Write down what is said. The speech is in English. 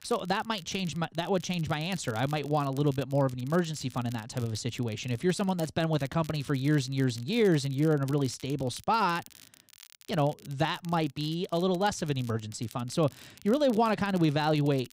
so that might change my, that would change my answer i might want a little bit more of an emergency fund in that type of a situation if you're someone that's been with a company for years and years and years and you're in a really stable spot you know that might be a little less of an emergency fund so you really want to kind of evaluate